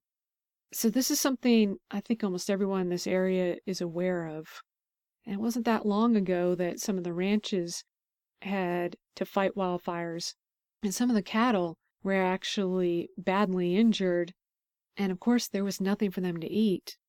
So this is something I think almost everyone in this area is aware of. And it wasn't that long ago that some of the ranches had to fight wildfires, and some of the cattle were actually badly injured, and of course there was nothing for them to eat.